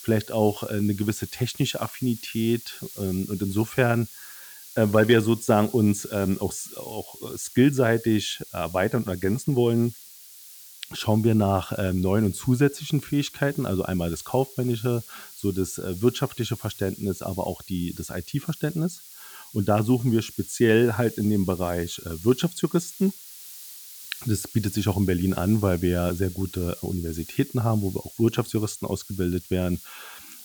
vielleicht auch eine gewisse technische Affinität und insofern... Weil wir sozusagen uns auch skillseitig erweitern und ergänzen wollen, schauen wir nach neuen und zusätzlichen Fähigkeiten, also einmal das kaufmännische, so das wirtschaftliche Verständnis, aber auch die, das IT-Verständnis. Und da suchen wir speziell halt in dem Bereich Wirtschaftsjuristen. Das bietet sich auch in Berlin an, weil wir sehr gute Universitäten haben, wo wir auch Wirtschaftsjuristen ausgebildet werden.